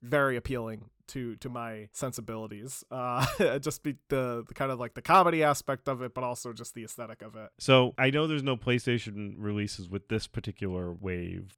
very appealing to to my sensibilities uh, uh, just be the, the kind of like the comedy aspect of it, but also just the aesthetic of it. So I know there's no PlayStation releases with this particular wave,